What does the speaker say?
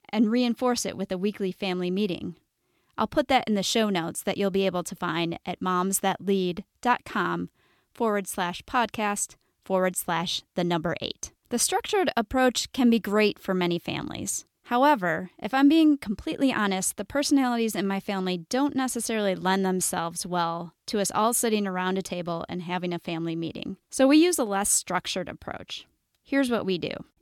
and reinforce it with a weekly family meeting i'll put that in the show notes that you'll be able to find at momsthatlead.com forward slash podcast forward slash the number eight the structured approach can be great for many families However, if I'm being completely honest, the personalities in my family don't necessarily lend themselves well to us all sitting around a table and having a family meeting. So we use a less structured approach. Here's what we do